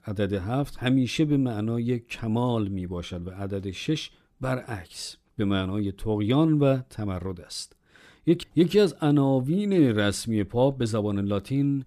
عدد هفت همیشه به معنای کمال می باشد و عدد شش برعکس به معنای طغیان و تمرد است یکی از عناوین رسمی پاپ به زبان لاتین